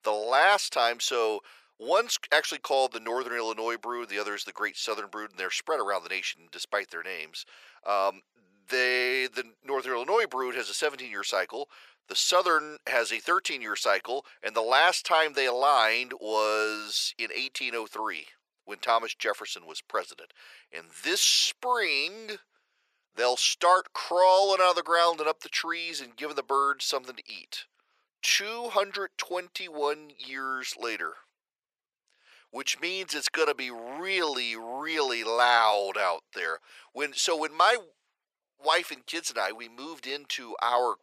The last time, so one's actually called the Northern Illinois brood. The other is the Great Southern brood, and they're spread around the nation despite their names. Um, they, the Northern Illinois brood has a 17 year cycle, the Southern has a 13 year cycle, and the last time they aligned was in 1803 when Thomas Jefferson was president. And this spring, they'll start crawling out of the ground and up the trees and giving the birds something to eat. Two hundred twenty-one years later, which means it's going to be really, really loud out there. When so, when my wife and kids and I we moved into our